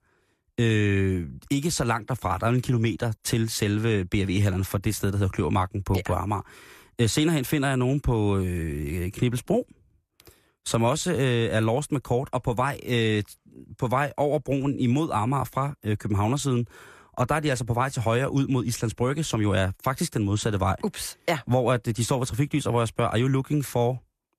Øh, ikke så langt derfra. Der er en kilometer til selve brv hallen fra det sted, der hedder Kløvermarken på, ja. på Amager. Øh, senere hen finder jeg nogen på øh, Knibelsbro, som også øh, er lost med kort, og på vej, øh, på vej over broen imod Amager fra øh, Københavnersiden. Og der er de altså på vej til højre ud mod Islands Brygge, som jo er faktisk den modsatte vej. Ups, ja. Hvor at de står ved trafiklys, og hvor jeg spørger, are you looking for...